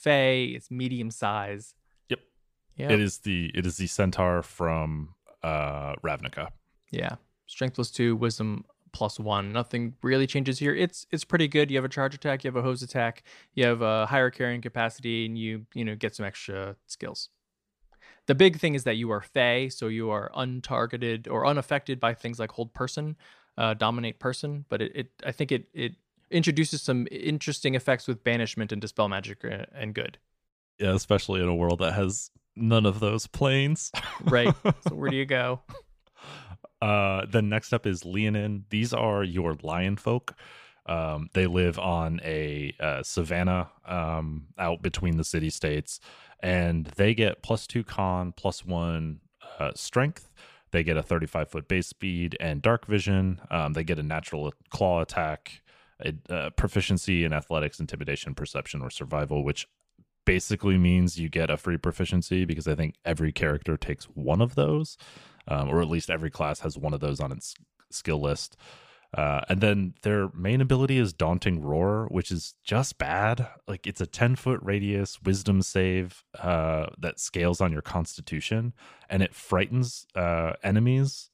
Fey, it's medium size. Yep. Yeah. It is the it is the Centaur from uh Ravnica. Yeah. Strength plus 2, wisdom plus one nothing really changes here it's it's pretty good you have a charge attack you have a hose attack you have a higher carrying capacity and you you know get some extra skills the big thing is that you are fey so you are untargeted or unaffected by things like hold person uh dominate person but it, it i think it it introduces some interesting effects with banishment and dispel magic and good yeah especially in a world that has none of those planes right so where do you go uh, the next up is Leonin. These are your lion folk. Um, they live on a uh, savannah um, out between the city states, and they get plus two con, plus one uh, strength. They get a 35 foot base speed and dark vision. Um, they get a natural claw attack, a, a proficiency in athletics, intimidation, perception, or survival, which basically means you get a free proficiency because I think every character takes one of those. Um, or at least every class has one of those on its skill list, uh, and then their main ability is Daunting Roar, which is just bad. Like it's a ten foot radius Wisdom save uh, that scales on your Constitution, and it frightens uh, enemies